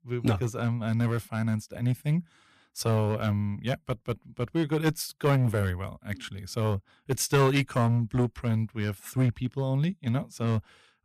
because no. I'm, I never financed anything. So um, yeah, but but but we're good. It's going very well actually. So it's still ecom blueprint. We have three people only, you know. So we